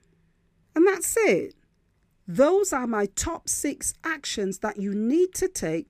And that's it. Those are my top six actions that you need to